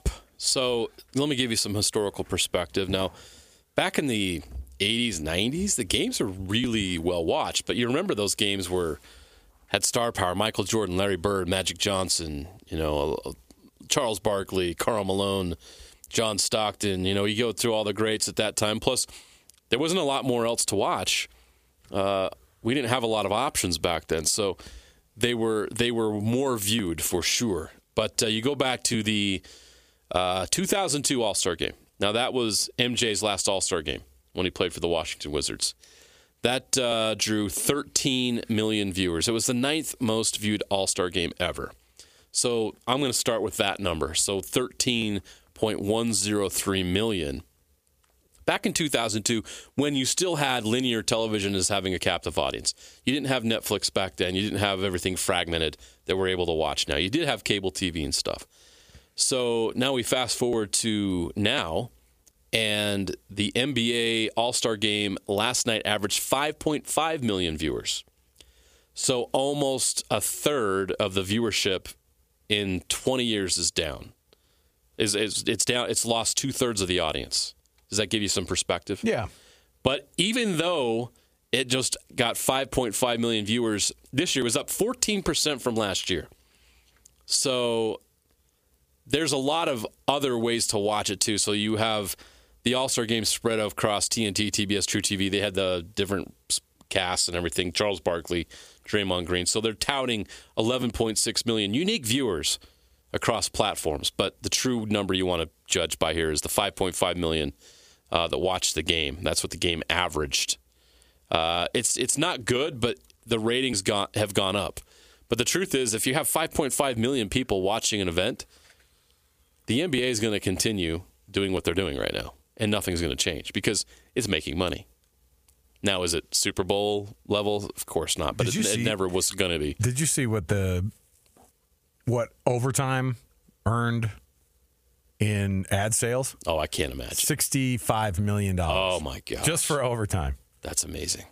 So let me give you some historical perspective. Now, back in the 80s, 90s, the games are really well watched, but you remember those games were had star power: Michael Jordan, Larry Bird, Magic Johnson, you know, Charles Barkley, Carl Malone, John Stockton. You know, you go through all the greats at that time. Plus, there wasn't a lot more else to watch. Uh, we didn't have a lot of options back then, so they were they were more viewed for sure. But uh, you go back to the uh, 2002 All Star Game. Now, that was MJ's last All Star Game. When he played for the Washington Wizards, that uh, drew 13 million viewers. It was the ninth most viewed All Star game ever. So I'm going to start with that number. So 13.103 million. Back in 2002, when you still had linear television as having a captive audience, you didn't have Netflix back then. You didn't have everything fragmented that we're able to watch now. You did have cable TV and stuff. So now we fast forward to now. And the NBA All-Star game last night averaged 5.5 million viewers. So almost a third of the viewership in 20 years is down. is it's down, it's lost two thirds of the audience. Does that give you some perspective? Yeah, but even though it just got 5.5 million viewers, this year it was up 14% from last year. So there's a lot of other ways to watch it too. So you have, the All Star game spread across TNT, TBS, True TV. They had the different casts and everything Charles Barkley, Draymond Green. So they're touting 11.6 million unique viewers across platforms. But the true number you want to judge by here is the 5.5 million uh, that watched the game. That's what the game averaged. Uh, it's it's not good, but the ratings got, have gone up. But the truth is if you have 5.5 million people watching an event, the NBA is going to continue doing what they're doing right now. And nothing's going to change because it's making money. Now is it Super Bowl level? Of course not, but it, see, it never was going to be. Did you see what the what overtime earned in ad sales? Oh, I can't imagine sixty-five million dollars. Oh my god! Just for overtime—that's amazing.